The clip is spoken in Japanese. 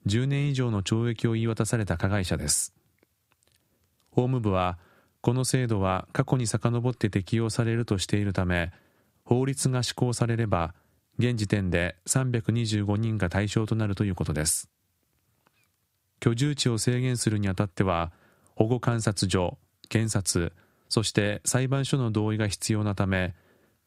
年以上の懲役を言い渡された加害者です法務部はこの制度は過去に遡って適用されるとしているため法律が施行されれば現時点で325人が対象となるということです。居住地を制限するにあたっては、保護観察所、検察、そして裁判所の同意が必要なため、